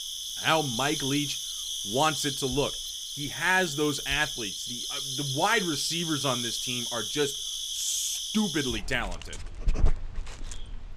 how Mike leach wants it to look. He has those athletes. the uh, The wide receivers on this team are just stupidly talented.